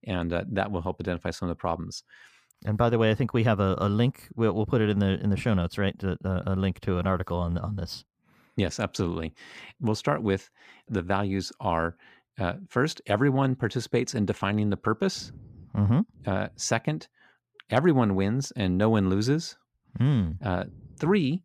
and uh, that will help identify some of the problems and by the way, I think we have a, a link we'll, we'll put it in the in the show notes, right a, a link to an article on on this yes, absolutely. we'll start with the values are. Uh, first, everyone participates in defining the purpose. Mm-hmm. Uh, second, everyone wins and no one loses. Mm. Uh, three,